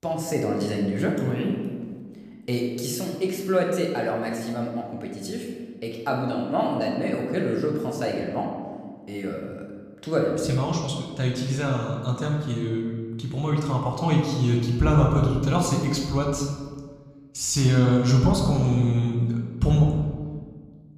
pensées dans le design du jeu, oui et qui sont exploitées à leur maximum en compétitif, et qu'à bout d'un moment, on admet, ok, le jeu prend ça également, et euh, tout va bien. C'est marrant, je pense que tu as utilisé un, un terme qui est... Euh qui est pour moi ultra important et qui, qui plane un peu de tout à l'heure c'est exploite c'est euh, je pense qu'on pour